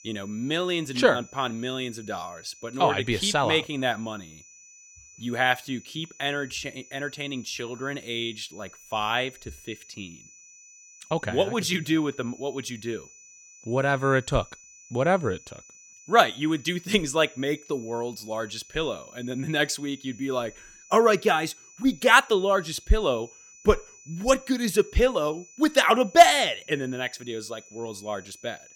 You know, millions sure. upon millions of dollars. But in order oh, be to keep making that money, you have to keep enter- entertaining children aged like 5 to 15. Okay. What I would you be- do with them? What would you do? Whatever it took. Whatever it took. Right. You would do things like make the world's largest pillow. And then the next week you'd be like, all right, guys, we got the largest pillow, but what good is a pillow without a bed? And then the next video is like world's largest bed.